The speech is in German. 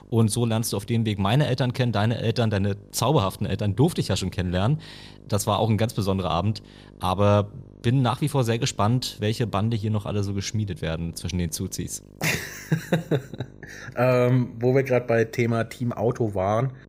Und so lernst du auf dem Weg meine Eltern kennen, deine Eltern, deine zauberhaften Eltern durfte ich ja schon kennenlernen. Das war auch ein ganz besonderer Abend. Aber bin nach wie vor sehr gespannt, welche Bande hier noch alle so geschmiedet werden zwischen den Zuzis. ähm, wo wir gerade bei Thema Team Auto waren.